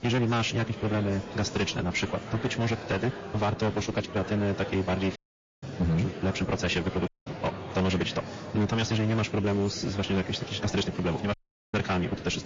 jeżeli masz jakieś problemy gastryczne na przykład, to być może wtedy warto poszukać kreatyny takiej bardziej filtrowanej mm-hmm. w lepszym procesie wyprodukowanej. O, to może być to. Natomiast jeżeli nie masz problemu z, z właśnie z jakimś takich gastrycznych problemów, nie masz nerkami, bo to też jest